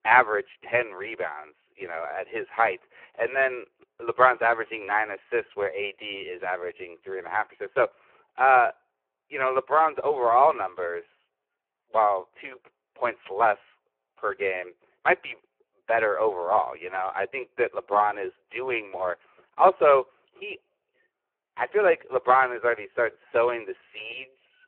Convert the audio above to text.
average 10 rebounds you know at his height and then lebron's averaging nine assists where ad is averaging three and a half percent so uh you know lebron's overall numbers while two p- points less per game might be better overall you know i think that lebron is doing more also he i feel like lebron has already started sowing the seeds